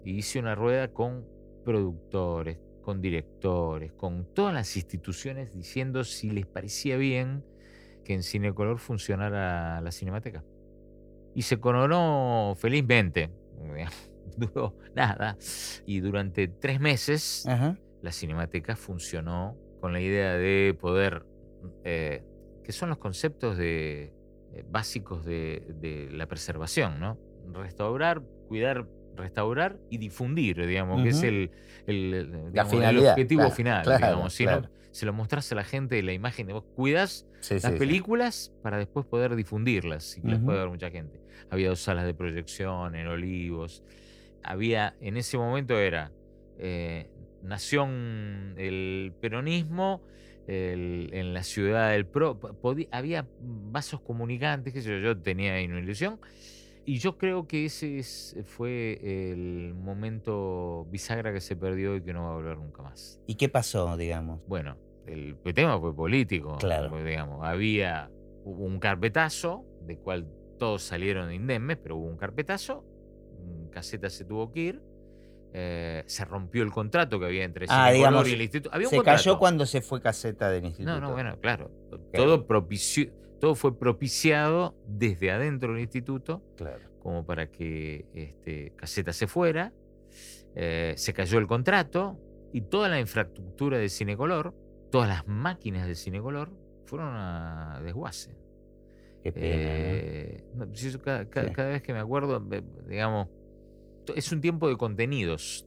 e hice una rueda con productores con directores, con todas las instituciones diciendo si les parecía bien que en cinecolor funcionara la cinemateca y se coronó felizmente, eh, duró nada y durante tres meses uh-huh. la cinemateca funcionó con la idea de poder, eh, que son los conceptos de, eh, básicos de, de la preservación, ¿no? Restaurar, cuidar restaurar y difundir, digamos, uh-huh. que es el, el, digamos, el objetivo claro, final, claro, digamos, si claro. no, se lo mostras a la gente, la imagen, de, vos cuidas sí, las sí, películas sí. para después poder difundirlas y si que uh-huh. las pueda ver mucha gente. Había dos salas de proyección en Olivos, había, en ese momento era, eh, nación el peronismo el, en la ciudad del PRO, podi- había vasos comunicantes, qué yo, yo tenía ahí una ilusión. Y yo creo que ese es, fue el momento bisagra que se perdió y que no va a volver nunca más. ¿Y qué pasó, digamos? Bueno, el tema fue político. Claro. Pues, digamos, había hubo un carpetazo, del cual todos salieron de indemnes, pero hubo un carpetazo. Caseta se tuvo que ir. Eh, se rompió el contrato que había entre el ah, honor y el instituto. Había se un cayó cuando se fue Caseta del instituto. No, no, bueno, claro. claro. Todo propicio. Todo fue propiciado desde adentro del instituto, claro. como para que este Caseta se fuera, eh, se cayó el contrato y toda la infraestructura de cinecolor, todas las máquinas de cinecolor fueron a desguace. Qué pena, eh, eh. No, cada, cada, sí. cada vez que me acuerdo, digamos, es un tiempo de contenidos